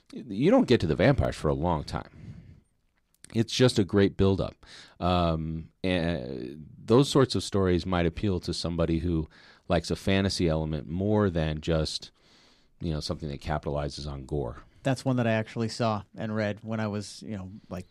you don't get to the vampires for a long time. It's just a great buildup. Um, and those sorts of stories might appeal to somebody who likes a fantasy element more than just you know something that capitalizes on gore that's one that i actually saw and read when i was you know like